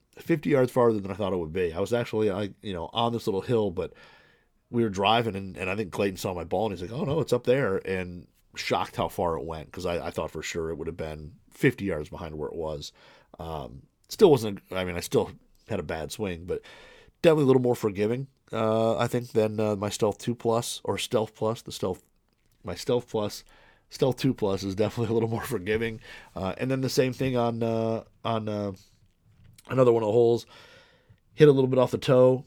50 yards farther than I thought it would be. I was actually like, you know, on this little hill, but we were driving and, and I think Clayton saw my ball and he's like, Oh no, it's up there and shocked how far it went. Cause I, I thought for sure it would have been 50 yards behind where it was. Um, still wasn't, I mean, I still had a bad swing, but definitely a little more forgiving. Uh, I think then uh, my Stealth Two Plus or Stealth Plus, the Stealth, my Stealth Plus, Stealth Two Plus is definitely a little more forgiving. Uh, and then the same thing on uh, on uh, another one of the holes, hit a little bit off the toe,